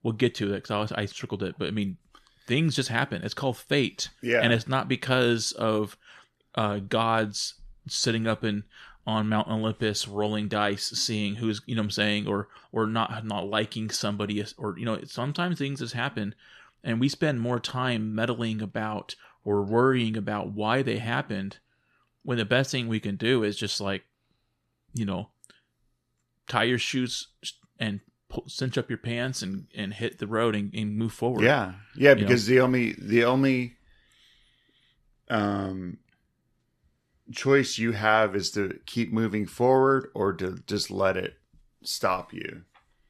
will get to it because I, I circled it, but I mean, things just happen it's called fate yeah. and it's not because of uh, gods sitting up in on mount olympus rolling dice seeing who's you know what i'm saying or or not not liking somebody or you know sometimes things just happen and we spend more time meddling about or worrying about why they happened when the best thing we can do is just like you know tie your shoes and cinch up your pants and and hit the road and, and move forward yeah yeah you because know? the only the only um choice you have is to keep moving forward or to just let it stop you